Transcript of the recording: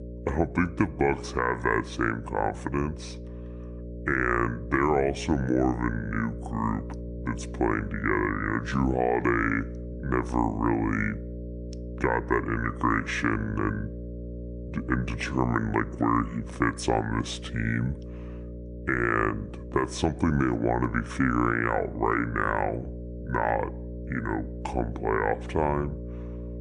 I don't think the Bucks have that same confidence. And they're also more of a new group that's playing together. You know, Drew Holiday never really got that integration and and determined like where he fits on this team. And that's something they want to be figuring out right now, not you know, come playoff time.